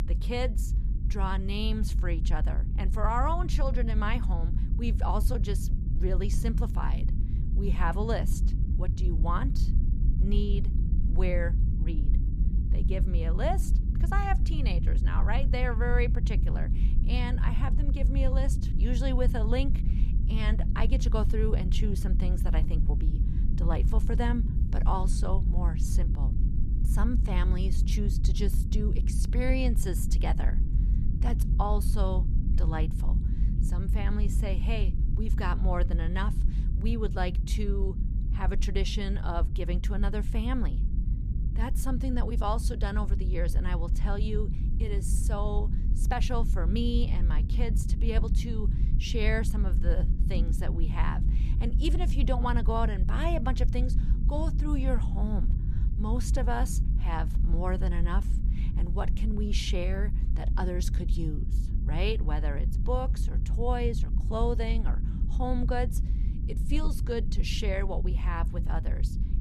The kids draw names for each other. And for our own children in my home, we've also just really simplified. We have a list. What do you want, need, wear, read? They give me a list because I have teenagers now, right? They are very particular. And I have them give me a list, usually with a link. And I get to go through and choose some things that I think will be delightful for them, but also more simple. Some families choose to just do experiences together. That's also delightful. Some families say, hey, we've got more than enough. We would like to have a tradition of giving to another family. That's something that we've also done over the years. And I will tell you, it is so special for me and my kids to be able to share some of the things that we have. And even if you don't want to go out and buy a bunch of things, go through your home. Most of us have more than enough. And what can we share that others could use, right? Whether it's books or toys or clothing or home goods. It feels good to share what we have with others.